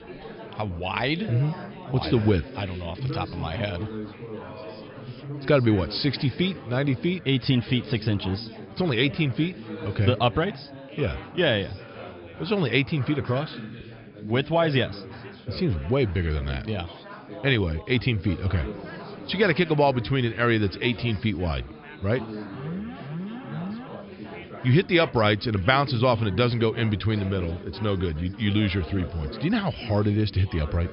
How wide? Mm-hmm. What's oh, the width? I don't know off the top of my head. It's got to be what? 60 feet? 90 feet? 18 feet six inches. It's only 18 feet? Okay. The uprights? Yeah. Yeah, yeah. So Those are only 18 feet across. Width wise, yes. It seems way bigger than that. Yeah. Anyway, 18 feet. Okay. So you got to kick a ball between an area that's 18 feet wide, right? You hit the uprights and it bounces off and it doesn't go in between the middle. It's no good. You, you lose your three points. Do you know how hard it is to hit the